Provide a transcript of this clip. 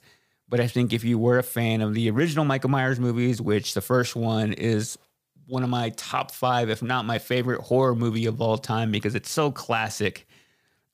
But I think if you were a fan of the original Michael Myers movies, which the first one is one of my top 5 if not my favorite horror movie of all time because it's so classic